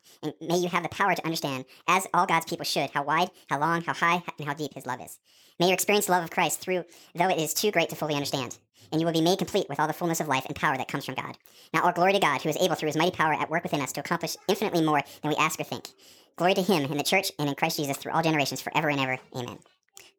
and may you have the power to understand as all God's people should, how wide, how long, how high, and how deep his love is. May your experience the love of Christ through, though it is too great to fully understand. And you will be made complete with all the fullness of life and power that comes from God. Now, all glory to God, who is able through his mighty power at work within us to accomplish infinitely more than we ask or think. Glory to him in the church and in Christ Jesus through all generations, forever and ever. Amen.